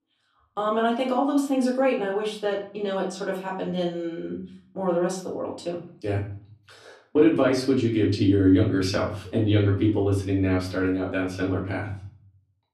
Um, and I think all those things are great. And I wish that, you know, it sort of happened in more of the rest of the world too. Yeah. What advice would you give to your younger self and younger people listening now starting out down a similar path?